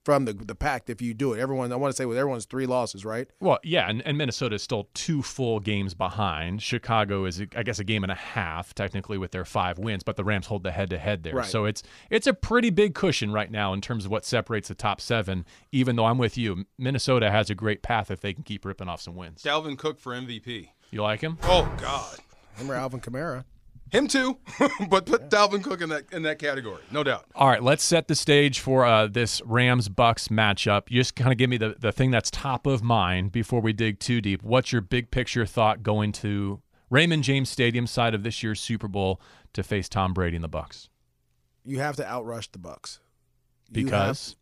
from the, the pact if you do it. Everyone I want to say with well, everyone's three losses, right? Well, yeah, and, and Minnesota is still two full games behind. Chicago is I guess a game and a half technically with their five wins, but the Rams hold the head to head there. Right. So it's it's a pretty big cushion right now in terms of what separates the top 7 even though I'm with you. Minnesota has a great path if they can keep ripping off some wins. Dalvin Cook for MVP. You like him? Oh god. Remember Alvin Kamara? Him too, but put yeah. Dalvin Cook in that in that category, no doubt. All right, let's set the stage for uh, this Rams-Bucks matchup. You just kind of give me the, the thing that's top of mind before we dig too deep. What's your big picture thought going to Raymond James Stadium side of this year's Super Bowl to face Tom Brady and the Bucks? You have to outrush the Bucks because